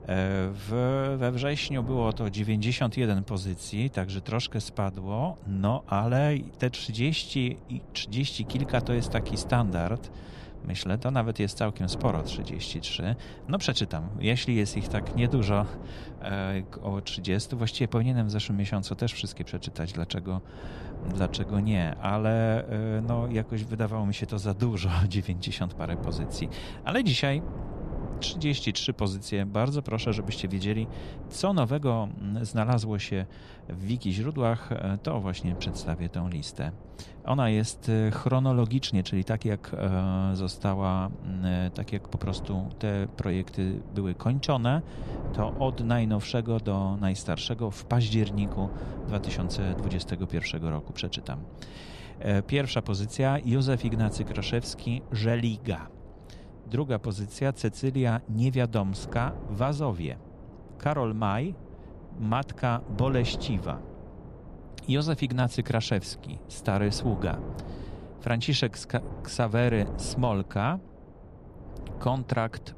W, we wrześniu było to 91 pozycji, także troszkę spadło. No ale te 30 i 30 kilka to jest taki standard. Myślę, to nawet jest całkiem sporo 33. No, przeczytam. Jeśli jest ich tak niedużo o 30, właściwie powinienem w zeszłym miesiącu też wszystkie przeczytać, dlaczego, dlaczego nie. Ale no, jakoś wydawało mi się to za dużo, 90 parę pozycji, ale dzisiaj. 33 pozycje. Bardzo proszę, żebyście wiedzieli, co nowego znalazło się w Wiki Źródłach. To właśnie przedstawię tą listę. Ona jest chronologicznie, czyli tak, jak została, tak, jak po prostu te projekty były kończone. To od najnowszego do najstarszego w październiku 2021 roku. Przeczytam. Pierwsza pozycja: Józef Ignacy Kraszewski, Żeliga. Druga pozycja: Cecylia Niewiadomska, Wazowie. Karol Maj, Matka Boleściwa. Józef Ignacy Kraszewski, Stary Sługa. Franciszek Ksawery Smolka, Kontrakt